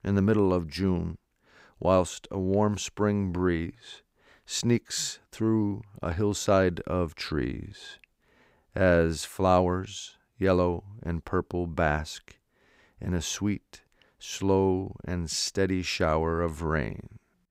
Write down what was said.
in the middle of June, whilst a warm spring breeze. Sneaks through a hillside of trees, as flowers, yellow and purple bask in a sweet, slow and steady shower of rain.